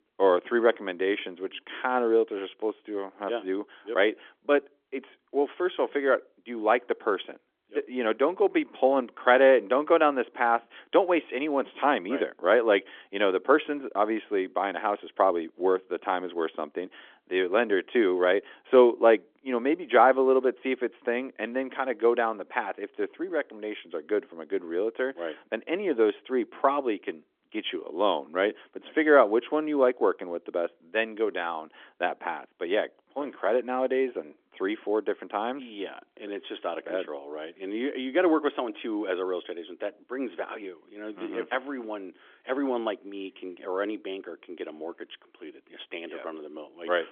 or three recommendations which kind of realtors are supposed to have yeah. to do yep. right but it's well first of all figure out do you like the person Yep. you know don't go be pulling credit and don't go down this path don't waste anyone's time either right. right like you know the persons obviously buying a house is probably worth the time is worth something the lender too right so like you know maybe drive a little bit see if it's thing and then kind of go down the path if the three recommendations are good from a good realtor right. then any of those three probably can Get you a loan, right? But it's okay. figure out which one you like working with the best, then go down that path. But yeah, pulling credit nowadays and three, four different times. Yeah. And it's, it's just out of control, bad. right? And you, you gotta work with someone too as a real estate agent that brings value. You know, mm-hmm. everyone everyone like me can or any banker can get a mortgage completed, a standard yeah. run of the mill. Like right.